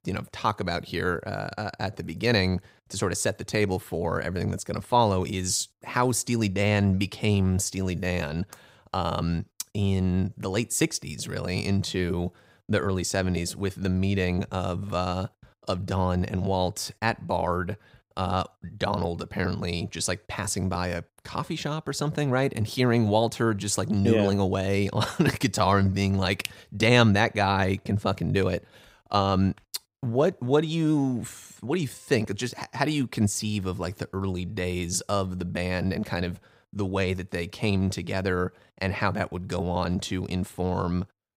you know talk about here uh, at the beginning to sort of set the table for everything that's gonna follow is how Steely Dan became Steely Dan um, in the late '60s, really, into the early '70s with the meeting of uh, of Don and Walt at Bard uh Donald apparently just like passing by a coffee shop or something right and hearing Walter just like noodling yeah. away on a guitar and being like damn that guy can fucking do it um what what do you what do you think just how do you conceive of like the early days of the band and kind of the way that they came together and how that would go on to inform